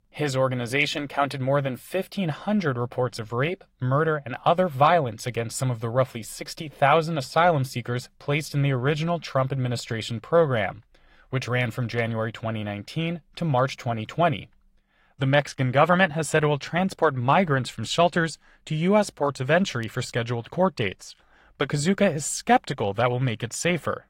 His organization counted more than 1,500 reports of rape, murder, and other violence against some of the roughly 60,000 asylum seekers placed in the original Trump administration program, which ran from January 2019 to March 2020. The Mexican government has said it will transport migrants from shelters to U.S. ports of entry for scheduled court dates, but Kazuka is skeptical that will make it safer.